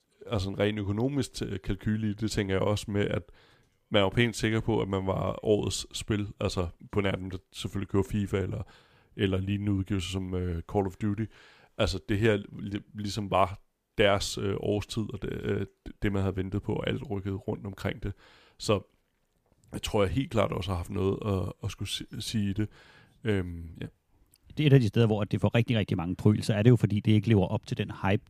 altså en rent økonomisk kalkyl i, det, tænker jeg også med, at man var pænt sikker på, at man var årets spil, altså på nætten, der selvfølgelig kører FIFA eller, eller lignende udgivelse som uh, Call of Duty, altså det her ligesom var deres uh, årstid, og det, uh, det man havde ventet på, og alt rykkede rundt omkring det. Så det tror jeg tror helt klart også har haft noget at, at skulle si- at sige i det. Um, yeah det et af de steder, hvor det får rigtig, rigtig mange pryl, er det jo, fordi det ikke lever op til den hype,